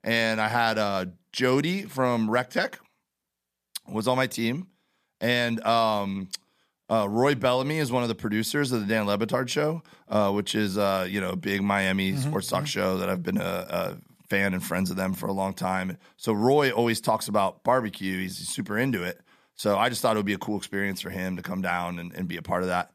and I had uh, Jody from Rectech was on my team, and um. Uh, Roy Bellamy is one of the producers of the Dan Lebitard show, uh, which is uh, you know big Miami sports mm-hmm, talk mm-hmm. show that I've been a, a fan and friends of them for a long time. So Roy always talks about barbecue; he's super into it. So I just thought it would be a cool experience for him to come down and, and be a part of that.